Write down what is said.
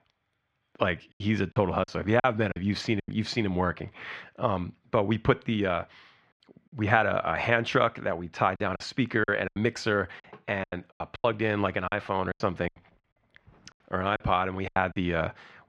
like, he's a total hustler. If you have met him, you've seen him, you've seen him working. Um, but we put the, uh, we had a, a hand truck that we tied down a speaker and a mixer and, uh, plugged in like an iPhone or something or an iPod and we had the, uh,